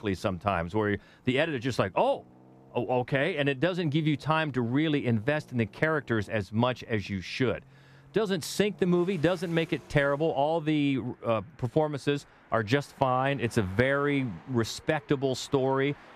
sometimes where the editor just like oh, oh okay and it doesn't give you time to really invest in the characters as much as you should doesn't sync the movie doesn't make it terrible all the uh, performances are just fine. It's a very respectable story